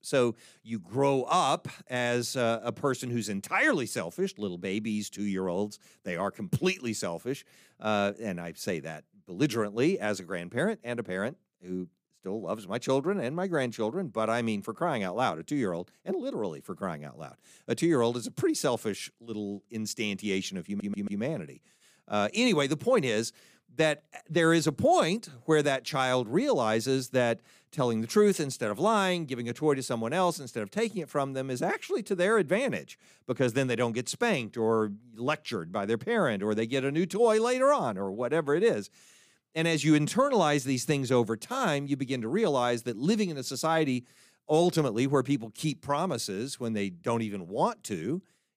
So you grow up as uh, a person who's entirely selfish, little babies, two year olds, they are completely selfish. Uh, and I say that belligerently as a grandparent and a parent who. Still loves my children and my grandchildren, but I mean, for crying out loud, a two year old, and literally for crying out loud. A two year old is a pretty selfish little instantiation of humanity. Uh, Anyway, the point is that there is a point where that child realizes that telling the truth instead of lying, giving a toy to someone else instead of taking it from them is actually to their advantage because then they don't get spanked or lectured by their parent or they get a new toy later on or whatever it is. And as you internalize these things over time, you begin to realize that living in a society ultimately where people keep promises when they don't even want to